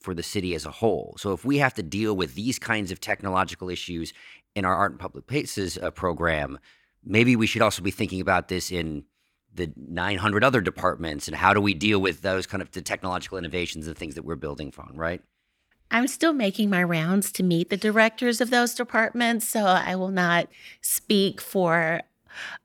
for the city as a whole? So if we have to deal with these kinds of technological issues in our art and public places uh, program maybe we should also be thinking about this in the nine hundred other departments and how do we deal with those kind of the technological innovations and things that we're building from right. i'm still making my rounds to meet the directors of those departments so i will not speak for